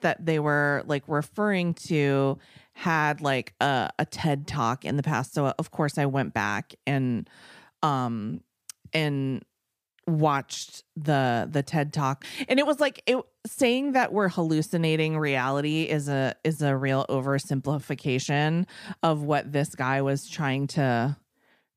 that they were like referring to had like a, a TED talk in the past. So uh, of course, I went back and um and watched the the TED talk, and it was like it, saying that we're hallucinating reality is a is a real oversimplification of what this guy was trying to